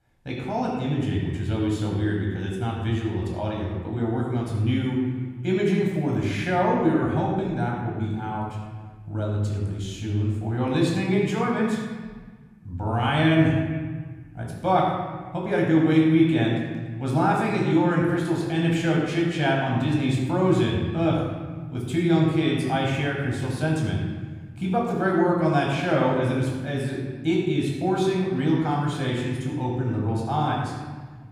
they call it imaging, which is always so weird because it's not visual, it's audio, but we are working on some new imaging for the show. We are hoping that will be out relatively soon for your listening enjoyment Brian that's right, Buck hope you had a good week- weekend was laughing at your and Crystal's end of show chit chat on Disney's Frozen ugh with two young kids I share Crystal's sentiment keep up the great work on that show as it is as it is forcing real conversations to open liberals eyes